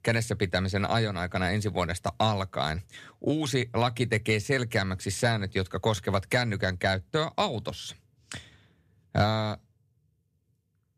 kädessä pitämisen ajon aikana ensi vuodesta alkaen. Uusi laki tekee selkeämmäksi säännöt, jotka koskevat kännykän käyttöä autossa. Äh